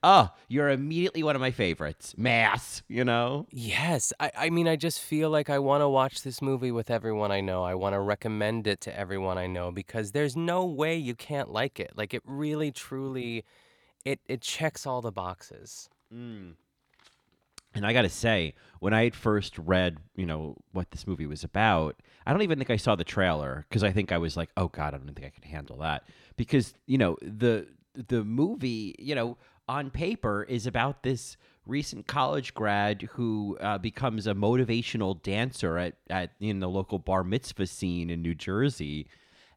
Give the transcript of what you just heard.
oh, you're immediately one of my favorites. Mass, you know? Yes. I, I mean I just feel like I wanna watch this movie with everyone I know. I wanna recommend it to everyone I know because there's no way you can't like it. Like it really truly it it checks all the boxes. Mm. And I gotta say, when I had first read, you know, what this movie was about, I don't even think I saw the trailer because I think I was like, Oh god, I don't think I could handle that. Because, you know, the the movie, you know, on paper is about this recent college grad who uh, becomes a motivational dancer at, at in the local bar mitzvah scene in New Jersey